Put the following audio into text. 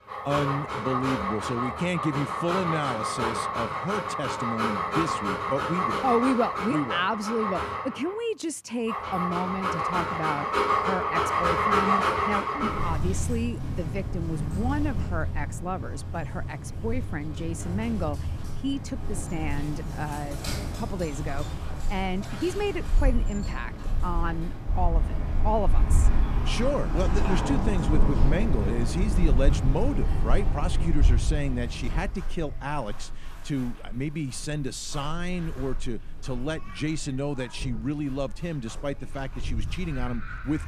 unbelievable so we can't give you full analysis of her testimony this week but we will oh we will we, we absolutely will absolutely will but can we just take a moment to talk about her ex-boyfriend now obviously the victim was one of her ex-lovers but her ex-boyfriend jason mengel he took the stand uh, a couple days ago and he's made quite an impact on all of it all of us sure well there's two things with with mengel is he's the alleged motive right prosecutors are saying that she had to kill alex to maybe send a sign or to to let jason know that she really loved him despite the fact that she was cheating on him with